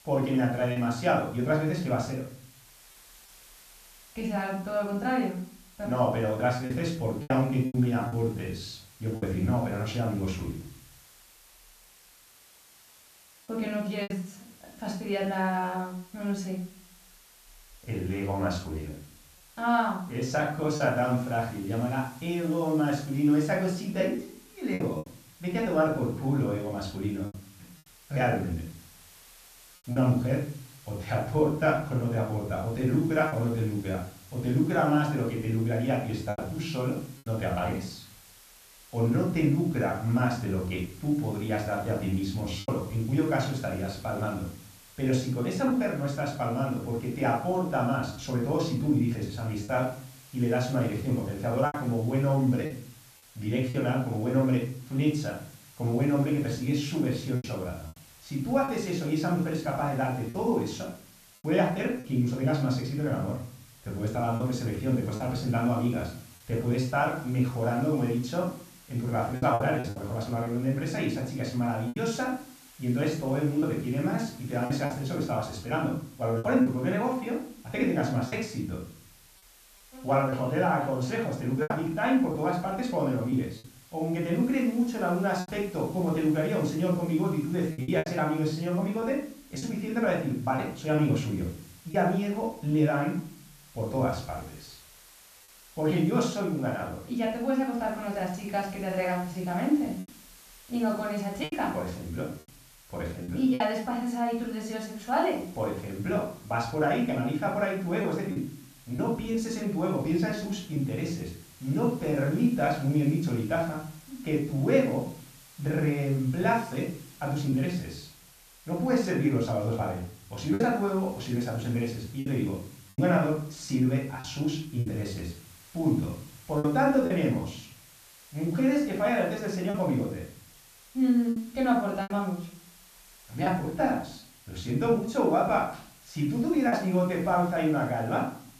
porque me atrae demasiado. Y otras veces, ¿qué va a ser? Que sea todo lo contrario. ¿También? No, pero otras veces, porque aunque tú me aportes, yo puedo decir, no, pero no soy amigo suyo. Porque no quieres fastidiarla, no lo sé. El ego masculino. Ah. Esa cosa tan frágil, llamada ego masculino, esa cosita, el ego. Vete a tomar por culo, ego masculino. Realmente. Una mujer, o te aporta o no te aporta, o te lucra o no te lucra, o te lucra más de lo que te lucraría a ti estar tú solo, no te apagues o no te lucra más de lo que tú podrías darte a ti mismo solo, en cuyo caso estarías palmando. Pero si con esa mujer no estás palmando porque te aporta más, sobre todo si tú diriges esa amistad y le das una dirección potenciadora como buen hombre direccional, como buen hombre flecha, como buen hombre que persigue su versión sobrada. Si tú haces eso y esa mujer es capaz de darte todo eso, puede hacer que incluso tengas más éxito en el amor. Te puede estar dando preselección, te puede estar presentando amigas, te puede estar mejorando, como he dicho en tus relaciones laborales. A lo mejor vas a una reunión de empresa y esa chica es maravillosa y entonces todo el mundo te quiere más y te dan ese ascenso que estabas esperando. O a lo mejor en tu propio negocio hace que tengas más éxito. O a lo mejor te da consejos, te lucra big time por todas partes, por donde lo mires. O aunque te lucre mucho en algún aspecto, como te lucraría un señor con bigote y tú decidirías ser amigo de ese señor con bigote, es suficiente para decir, vale, soy amigo suyo. Y amigo le dan por todas partes. Porque yo soy un ganador. Y ya te puedes acostar con otras chicas que te atraigan físicamente. Y no con esa chica. Por ejemplo. Por ejemplo. Y ya desfasas ahí tus deseos sexuales. Por ejemplo. Vas por ahí, canaliza por ahí tu ego. Es decir, no pienses en tu ego, piensa en sus intereses. No permitas, muy bien dicho, Leitaza, que tu ego reemplace a tus intereses. No puedes servirlos a los dos a la vez. O sirves a tu ego o sirves a tus intereses. Y yo te digo, un ganador sirve a sus intereses. Punto. Por lo tanto tenemos mujeres que fallan el test del señor con bigote. Mm, que no aportan, vamos. No me aportas. Lo siento mucho, guapa. Si tú tuvieras bigote, panza y una calva,